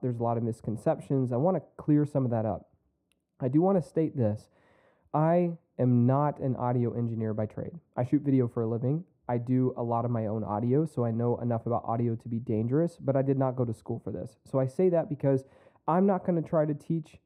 there's a lot of misconceptions. I want to clear some of that up. I do want to state this I am not an audio engineer by trade, I shoot video for a living. I do a lot of my own audio, so I know enough about audio to be dangerous, but I did not go to school for this. So I say that because I'm not going to try to teach